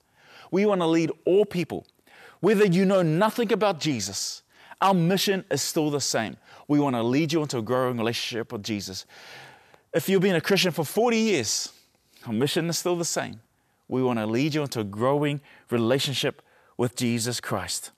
We want to lead all people whether you know nothing about Jesus, our mission is still the same. We want to lead you into a growing relationship with Jesus. If you've been a Christian for 40 years, our mission is still the same. We want to lead you into a growing relationship with Jesus Christ.